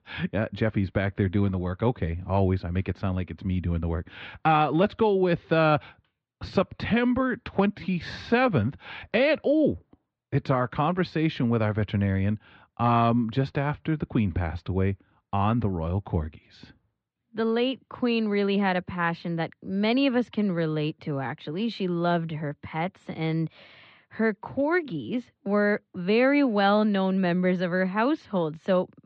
Yeah, Jeffy's back there doing the work. Okay. Always I make it sound like it's me doing the work. Uh, let's go with. Uh, september twenty seventh and oh it's our conversation with our veterinarian um just after the queen passed away on the royal corgis. the late queen really had a passion that many of us can relate to actually she loved her pets and. Her corgis were very well known members of her household. So